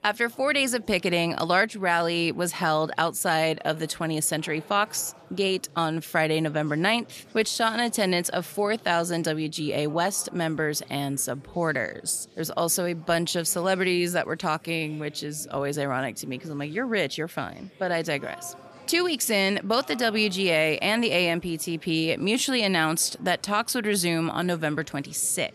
After four days of picketing, a large rally was held outside of the 20th Century Fox Gate on Friday, November 9th, which saw an attendance of 4,000 WGA West members and supporters. There's also a bunch of celebrities that were talking, which is always ironic to me because I'm like, you're rich, you're fine, but I digress. Two weeks in, both the WGA and the AMPTP mutually announced that talks would resume on November